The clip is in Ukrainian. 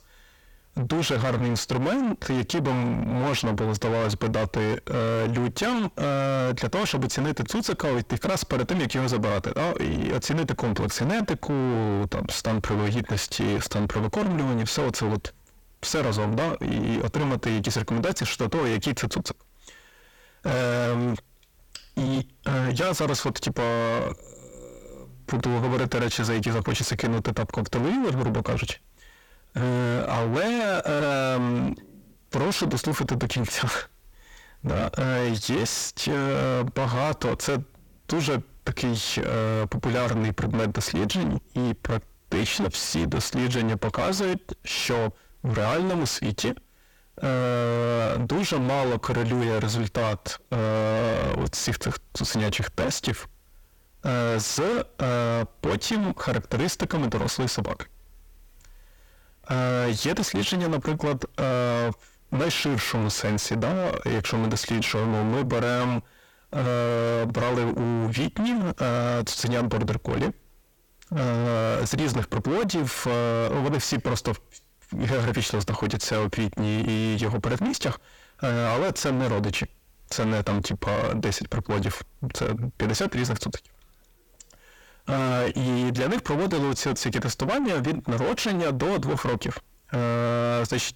Дуже гарний інструмент, який би можна було, здавалося б, дати е, людям, е, для того, щоб оцінити цуцика якраз перед тим, як його забирати. Да? І оцінити комплекс генетику, стан стан привикормлювання, стан при от, все разом, да? і отримати якісь рекомендації щодо того, який це цуцик. Е, е, я зараз от, тіпа, буду говорити речі, за які захочеться кинути тапку в телевізор, грубо кажучи. Але е, прошу дослухати до кінця. Є да, е, е, багато, це дуже такий е, популярний предмет досліджень, і практично всі дослідження показують, що в реальному світі е, дуже мало корелює результат е, от всіх цих цуценячих тестів, е, з е, потім характеристиками дорослої собаки. Є дослідження, наприклад, в найширшому сенсі, да? якщо ми досліджуємо, ми беремо, брали у вітні цуценят бордерколі з різних приплодів, вони всі просто географічно знаходяться у Вітні і його передмістях, але це не родичі, це не там, типу, 10 приплодів, це 50 різних тут. Uh, і для них проводили оці, оці, оці тестування від народження до двох років. Uh,